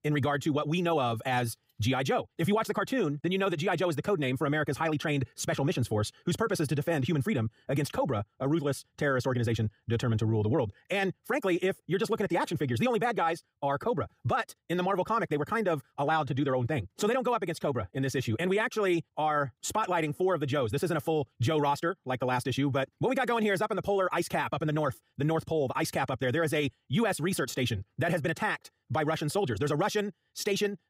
in regard to what we know of as G.I. Joe. If you watch the cartoon, then you know that G.I. Joe is the code name for America's highly trained special missions force whose purpose is to defend human freedom against Cobra, a ruthless terrorist organization determined to rule the world. And frankly, if you're just looking at the action figures, the only bad guys are Cobra. But in the Marvel comic, they were kind of allowed to do their own thing. So they don't go up against Cobra in this issue. And we actually are spotlighting four of the Joes. This isn't a full Joe roster like the last issue, but what we got going here is up in the polar ice cap, up in the north, the North Pole, the ice cap up there. There is a U.S. research station that has been attacked by Russian soldiers. There's a Russian station